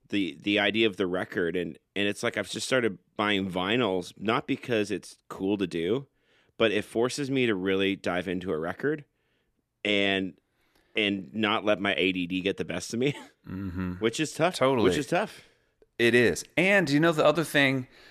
the the idea of the record and and it's like I've just started buying vinyls not because it's cool to do, but it forces me to really dive into a record and and not let my ADD get the best of me, mm-hmm. which is tough. Totally, which is tough. It is, and you know the other thing,